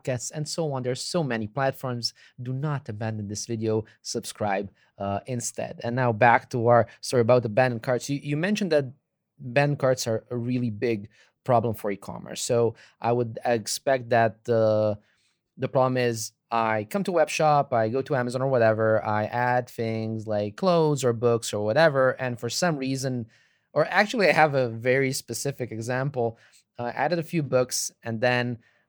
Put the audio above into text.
and so on. There's so many platforms. Do not abandon this video. Subscribe uh, instead. And now back to our sorry about abandoned cards. You, you mentioned that band cards are a really big problem for e-commerce so i would expect that uh, the problem is i come to a web shop i go to amazon or whatever i add things like clothes or books or whatever and for some reason or actually i have a very specific example i added a few books and then